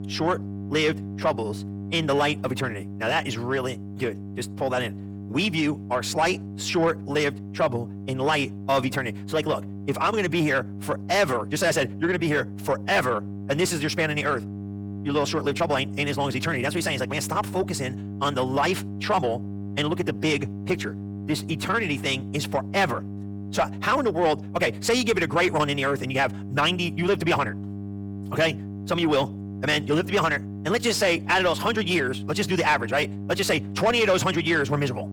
short lived troubles in the light of eternity. Now, that is really good. Just pull that in. We view our slight, short lived trouble in light of eternity. So, like, look, if I'm going to be here, Forever, just say like I said you're gonna be here forever, and this is your span in the earth. Your little short-lived trouble ain't ain't as long as eternity. That's what he's saying. He's like, man, stop focusing on the life trouble and look at the big picture. This eternity thing is forever. So how in the world? Okay, say you give it a great run in the earth, and you have ninety. You live to be a hundred. Okay, some of you will. Amen. You'll live to be a hundred. And let's just say, out of those 100 years, let's just do the average, right? Let's just say 20 of those 100 years were miserable.